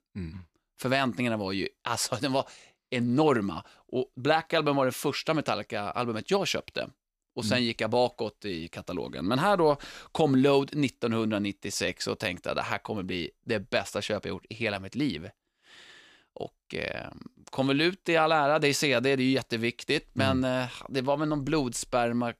Förväntningarna var ju, alltså den var enorma. Och Black Album var det första Metallica-albumet jag köpte. Och sen mm. gick jag bakåt i katalogen. Men här då kom Load 1996 och tänkte att det här kommer bli det bästa köp jag gjort i hela mitt liv. Och eh, kom väl ut i all ära, det är CD, det är ju jätteviktigt, mm. men eh, det var med någon